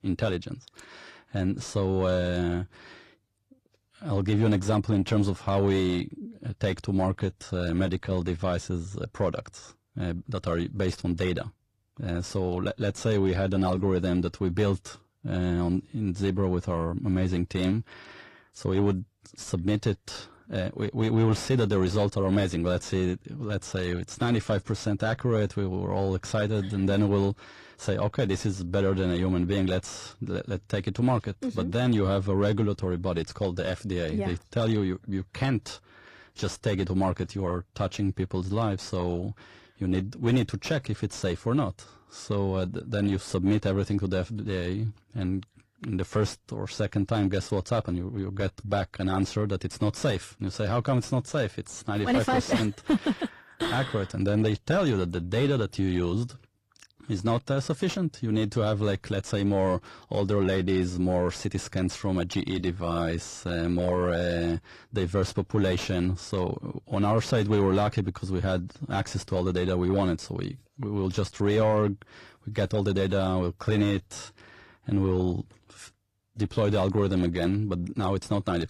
intelligence. And so, uh, I'll give you an example in terms of how we take to market uh, medical devices uh, products uh, that are based on data. Uh, so, let, let's say we had an algorithm that we built uh, on in Zebra with our amazing team. So, we would submit it. Uh, we, we, we will see that the results are amazing. Let's say let's say it's 95% accurate. We were all excited, and then we'll say, okay, this is better than a human being. Let's let, let take it to market. Mm-hmm. But then you have a regulatory body. It's called the FDA. Yeah. They tell you you you can't just take it to market. You are touching people's lives, so you need we need to check if it's safe or not. So uh, th- then you submit everything to the FDA and. In the first or second time, guess what's happened? You, you get back an answer that it's not safe. You say, how come it's not safe? It's ninety five percent accurate, and then they tell you that the data that you used is not uh, sufficient. You need to have like let's say more older ladies, more city scans from a GE device, a more uh, diverse population. So on our side, we were lucky because we had access to all the data we wanted. So we we will just reorg, we get all the data, we'll clean it, and we'll Deploy the algorithm again, but now it's not